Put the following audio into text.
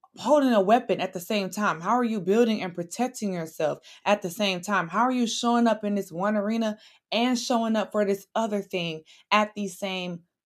Holding a weapon at the same time, how are you building and protecting yourself at the same time? How are you showing up in this one arena and showing up for this other thing at the same